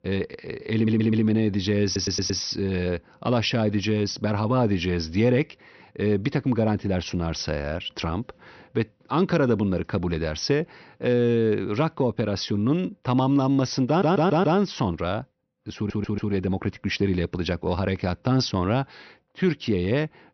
ee, elimine edeceğiz, e, alaşağı edeceğiz, merhaba edeceğiz diyerek e, bir takım garantiler sunarsa eğer Trump ve Ankara'da bunları kabul ederse e, Rakka operasyonunun tamamlanmasından sonra Suriye Demokratik güçleriyle yapılacak o harekattan sonra Türkiye'ye